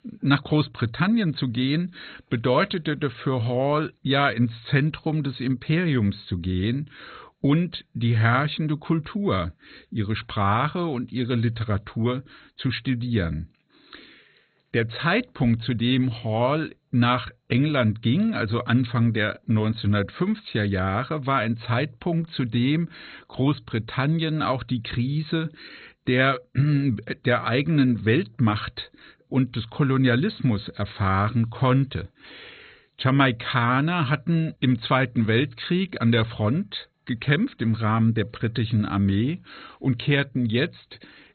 nach Großbritannien zu gehen, bedeutete für Hall ja ins Zentrum des Imperiums zu gehen und die herrschende Kultur, ihre Sprache und ihre Literatur zu studieren. Der Zeitpunkt, zu dem Hall nach England ging, also Anfang der 1950er Jahre, war ein Zeitpunkt, zu dem Großbritannien auch die Krise der, der eigenen Weltmacht und des Kolonialismus erfahren konnte. Jamaikaner hatten im Zweiten Weltkrieg an der Front gekämpft im Rahmen der britischen Armee und kehrten jetzt,